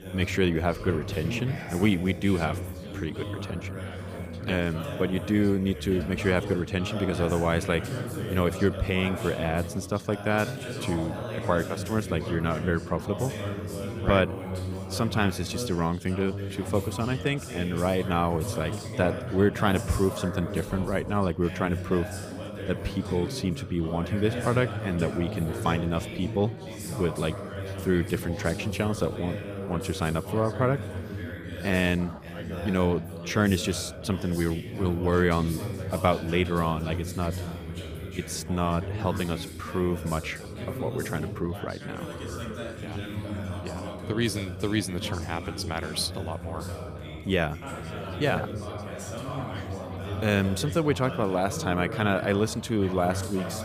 make sure that you have good retention and we we do have pretty good retention yeah. um but you do need to make sure you have good retention because otherwise like you know if you're paying for ads and stuff like that to acquire customers, like you're not very profitable. Right. But sometimes it's just the wrong thing to to focus on. I think. And right now, it's like that we're trying to prove something different. Right now, like we're trying to prove that people seem to be wanting this product and that we can find enough people with like through different traction channels that want want to sign up for our product. And you know, churn is just something we will worry on about later on. Like it's not, it's not helping us prove much. Of what we're trying to prove right now yeah yeah the reason the reason the churn happens matters a lot more yeah yeah, yeah. um something we talked about last time I kind of I listened to last week's